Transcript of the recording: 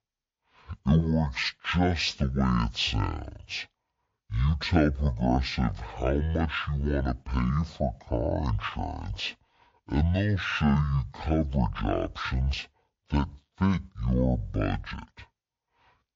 it works just the way it sounds you tell Progressive how much you want to pay for car insurance, and they'll show you coverage options that fit your budget.